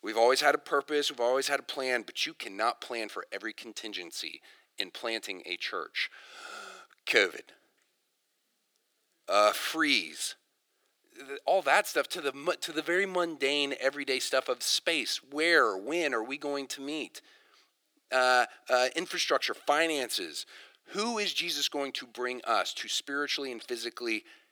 We've always had a purpose, we've always had a plan, but you cannot plan for every contingency in planting a church. COVID, uh, freeze. All that stuff to the, to the very mundane, everyday stuff of space. Where, when are we going to meet? Uh, uh, infrastructure, finances. Who is Jesus going to bring us to spiritually and physically